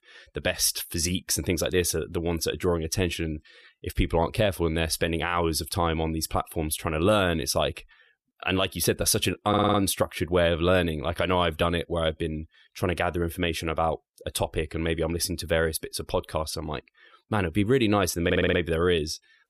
the best physiques and things like this are the ones that are drawing attention. If people aren't careful and they're spending hours of time on these platforms trying to learn, it's like and like you said, that's such an unstructured way of learning. Like I know I've done it where I've been trying to gather information about a topic and maybe I'm listening to various bits of podcasts. I'm like, man, it'd be really nice and maybe there is